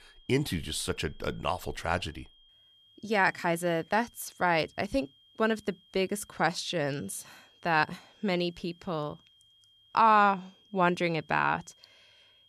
into just such a, an awful tragedy. Yeah, Kaiser, that's right. I think one of the biggest questions that many people are wondering about